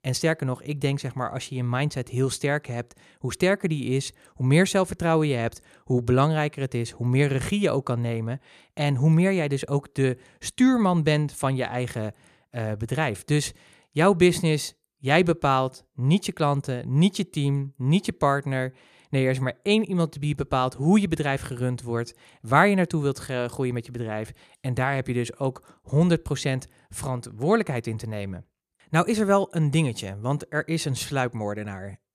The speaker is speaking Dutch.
En sterker nog, ik denk zeg maar... als je je mindset heel sterk hebt... hoe sterker die is, hoe meer zelfvertrouwen je hebt... hoe belangrijker het is, hoe meer regie je ook kan nemen... en hoe meer jij dus ook de stuurman bent van je eigen uh, bedrijf. Dus jouw business... Jij bepaalt, niet je klanten, niet je team, niet je partner. Nee, er is maar één iemand die bepaalt hoe je bedrijf gerund wordt, waar je naartoe wilt groeien met je bedrijf. En daar heb je dus ook 100% verantwoordelijkheid in te nemen. Nou is er wel een dingetje, want er is een sluipmoordenaar.